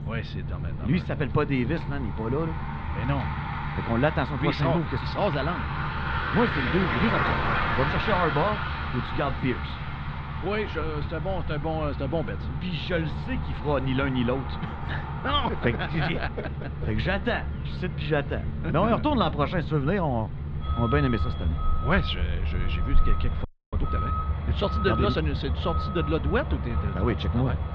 Oui, c'est Domin dumb Dumber. Lui, il s'appelle pas Davis, man. Il n'est pas là. Ben là. non. Fait qu'on l'attend l'a attention pour que ça à l'angle. Il c'est la langue, là. Moi, il y a deux options. Tu vas me chercher Harbor ou tu gardes Pierce. Oui, je, c'est, un bon, c'est, un bon, c'est un bon bet. Ça. Puis je le sais qu'il fera ni l'un ni l'autre. non! Fait que, fait que j'attends. Je cite puis j'attends. Mais on, on retourne l'an prochain. Si tu veux venir, on, on a bien aimé ça cette année. Oui, j'ai vu quelques photos que t'avais. que tu sorti de, de, les... de là? cest tu sortie de l'ouet ou t'es. Ah oui, de check-moi.